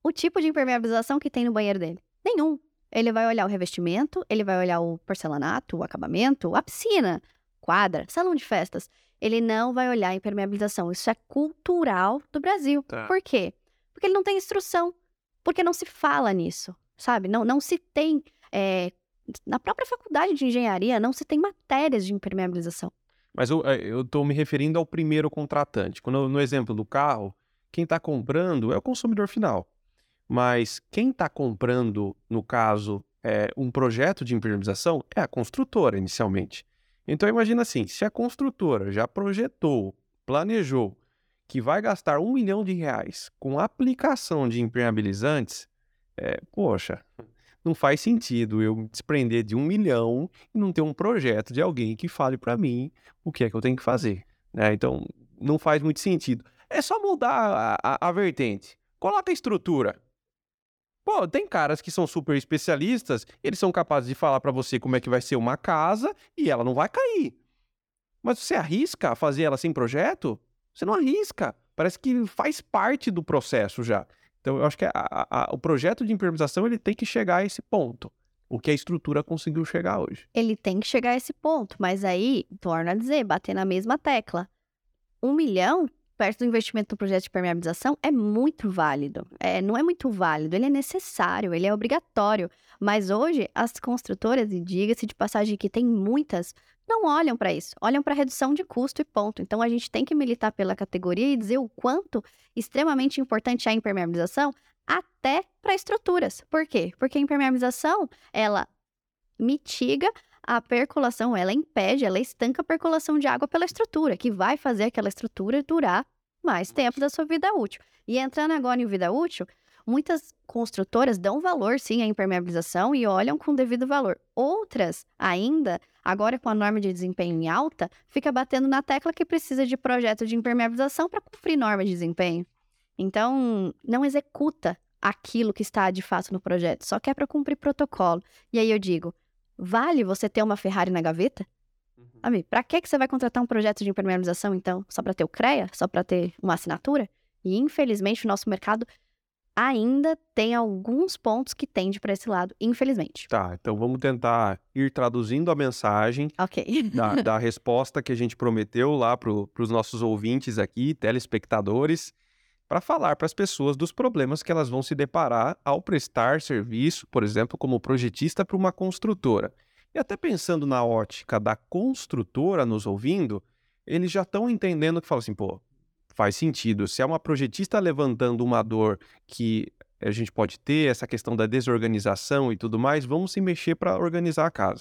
o tipo de impermeabilização que tem no banheiro dele nenhum ele vai olhar o revestimento ele vai olhar o porcelanato o acabamento a piscina quadra salão de festas ele não vai olhar a impermeabilização isso é cultural do Brasil tá. por quê porque ele não tem instrução porque não se fala nisso sabe não não se tem é, na própria faculdade de engenharia não se tem matérias de impermeabilização. Mas eu estou me referindo ao primeiro contratante. no, no exemplo do carro, quem está comprando é o consumidor final, mas quem está comprando no caso é, um projeto de impermeabilização é a construtora inicialmente. Então imagina assim, se a construtora já projetou, planejou que vai gastar um milhão de reais com aplicação de impermeabilizantes, é, poxa. Não faz sentido eu desprender de um milhão e não ter um projeto de alguém que fale para mim o que é que eu tenho que fazer. É, então, não faz muito sentido. É só mudar a, a, a vertente. Coloca a estrutura. Pô, tem caras que são super especialistas, eles são capazes de falar para você como é que vai ser uma casa e ela não vai cair. Mas você arrisca fazer ela sem projeto? Você não arrisca. Parece que faz parte do processo já. Então eu acho que a, a, a, o projeto de improvisação ele tem que chegar a esse ponto, o que a estrutura conseguiu chegar hoje. Ele tem que chegar a esse ponto, mas aí torna a dizer, bater na mesma tecla, um milhão? do investimento no projeto de permeabilização é muito válido, é, não é muito válido, ele é necessário, ele é obrigatório mas hoje as construtoras e diga-se de passagem que tem muitas não olham para isso, olham para redução de custo e ponto, então a gente tem que militar pela categoria e dizer o quanto extremamente importante é a impermeabilização até para estruturas por quê? Porque a impermeabilização ela mitiga a percolação, ela impede ela estanca a percolação de água pela estrutura que vai fazer aquela estrutura durar mais tempo da sua vida útil. E entrando agora em vida útil, muitas construtoras dão valor sim à impermeabilização e olham com o devido valor. Outras ainda, agora com a norma de desempenho em alta, fica batendo na tecla que precisa de projeto de impermeabilização para cumprir norma de desempenho. Então, não executa aquilo que está de fato no projeto, só quer é para cumprir protocolo. E aí eu digo: vale você ter uma Ferrari na gaveta? Uhum. Para que que você vai contratar um projeto de impermeabilização então? Só para ter o CREA? Só para ter uma assinatura? E infelizmente o nosso mercado ainda tem alguns pontos que tende para esse lado, infelizmente. Tá. Então vamos tentar ir traduzindo a mensagem, okay. da, da resposta que a gente prometeu lá para os nossos ouvintes aqui, telespectadores, para falar para as pessoas dos problemas que elas vão se deparar ao prestar serviço, por exemplo, como projetista para uma construtora. E até pensando na ótica da construtora nos ouvindo, eles já estão entendendo que fala assim, pô, faz sentido. Se é uma projetista levantando uma dor que a gente pode ter essa questão da desorganização e tudo mais, vamos se mexer para organizar a